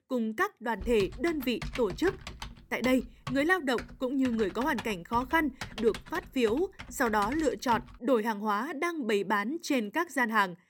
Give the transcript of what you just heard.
cùng các đoàn thể đơn vị tổ chức. Tại đây, người lao động cũng như người có hoàn cảnh khó khăn được phát phiếu, sau đó lựa chọn đổi hàng hóa đang bày bán trên các gian hàng.